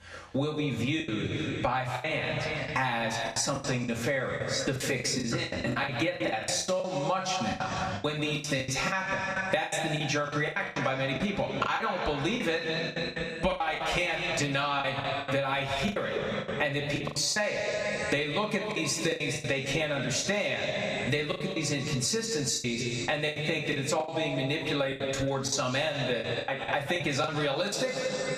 will be viewed by fans as something nefarious. The fix is in. And I get that so much now when these things happen. That's the knee jerk reaction by many people. I don't believe it. But I can't deny that I hear it and that people say it. They look at these things that they can't understand. They look at these inconsistencies and they think that it's all being manipulated towards some end that I, I think is unrealistic,